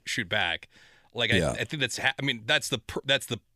shoot back. Like I, yeah. I think that's, ha- I mean, that's the, pr- that's the